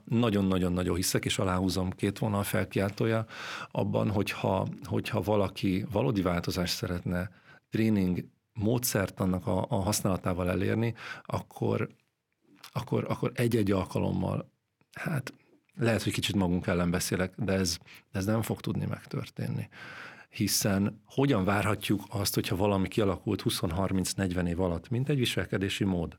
nagyon-nagyon-nagyon hiszek, és aláhúzom két vonal felkiáltója abban, hogyha, hogyha valaki valódi változást szeretne, tréning módszert annak a, a használatával elérni, akkor, akkor, akkor egy-egy alkalommal, hát lehet, hogy kicsit magunk ellen beszélek, de ez, ez nem fog tudni megtörténni hiszen hogyan várhatjuk azt, hogyha valami kialakult 20-30-40 év alatt, mint egy viselkedési mód,